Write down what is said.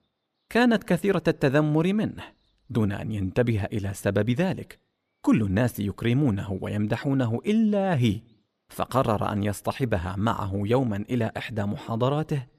كانت كثيرة التذمر منه، دون أن ينتبه إلى سبب ذلك. كل الناس يكرمونه ويمدحونه إلا هي، فقرر أن يصطحبها معه يوما إلى إحدى محاضراته